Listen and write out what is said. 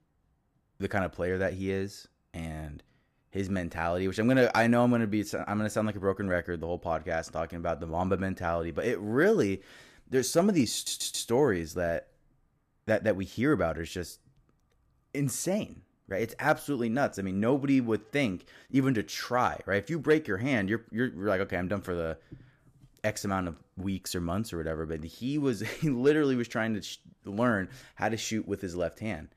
the kind of player that he is and his mentality. Which I'm gonna I know I'm gonna be I'm gonna sound like a broken record the whole podcast talking about the Mamba mentality. But it really there's some of these stories that that that we hear about is just insane, right? It's absolutely nuts. I mean, nobody would think even to try, right? If you break your hand, you're you're like okay, I'm done for the x amount of weeks or months or whatever but he was he literally was trying to sh- learn how to shoot with his left hand